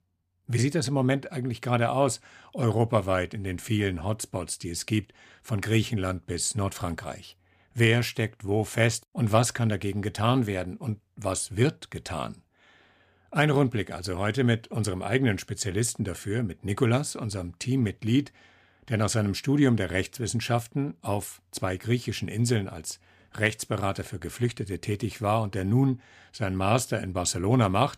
Wie sieht das im Moment eigentlich gerade aus, europaweit in den vielen Hotspots, die es gibt, von Griechenland bis Nordfrankreich? Wer steckt wo fest und was kann dagegen getan werden und was wird getan? Ein Rundblick also heute mit unserem eigenen Spezialisten dafür, mit Nikolas, unserem Teammitglied, der nach seinem Studium der Rechtswissenschaften auf zwei griechischen Inseln als Rechtsberater für Geflüchtete tätig war und der nun sein Master in Barcelona